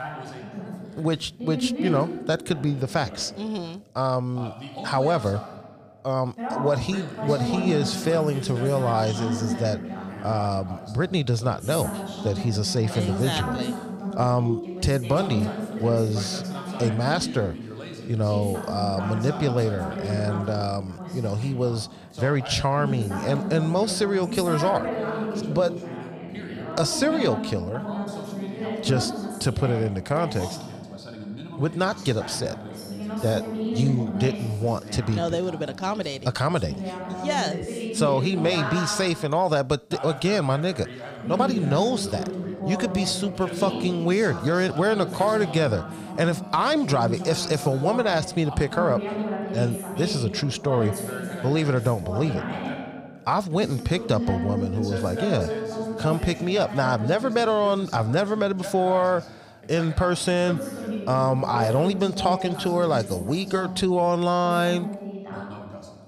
which which you know that could be the facts. Mm-hmm. Um, however um what he what he is failing to realize is is that um Britney does not know that he's a safe individual. Exactly. Um Ted Bundy was a master you know, uh, manipulator and, um, you know, he was very charming and, and most serial killers are. But a serial killer, just to put it into context, would not get upset that you didn't want to be. No, they would have been accommodating. Accommodating. Yes. So he may be safe and all that. But th- again, my nigga, nobody knows that. You could be super fucking weird. You're in, we're in a car together, and if I'm driving, if if a woman asks me to pick her up, and this is a true story, believe it or don't believe it, I've went and picked up a woman who was like, "Yeah, come pick me up." Now I've never met her on, I've never met her before in person. Um, I had only been talking to her like a week or two online.